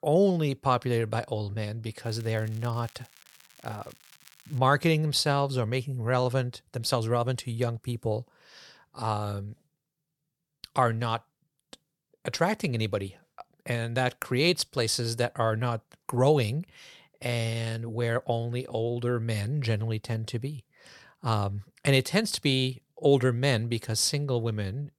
only populated by old men, because they are not uh, marketing themselves or making relevant themselves relevant to young people, um, are not attracting anybody, and that creates places that are not growing, and where only older men generally tend to be, um, and it tends to be. Older men, because single women